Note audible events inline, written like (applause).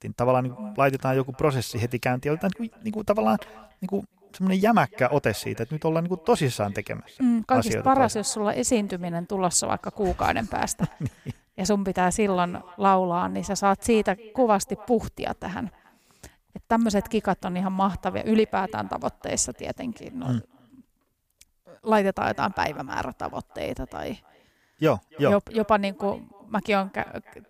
Tavallaan niin kuin laitetaan joku prosessi heti käyntiin, ja otetaan niin kuin, niin kuin, tavallaan, niin kuin Semmoinen jämäkkä ote siitä, että nyt ollaan niin kuin tosissaan tekemässä mm, kaikista asioita. paras, taisin. jos sulla on esiintyminen tulossa vaikka kuukauden päästä (laughs) niin. ja sun pitää silloin laulaa, niin sä saat siitä kovasti puhtia tähän. Että tämmöiset kikat on ihan mahtavia ylipäätään tavoitteissa tietenkin. No, mm. Laitetaan jotain päivämäärätavoitteita tai... Joo, jo. jopa, jopa niin kuin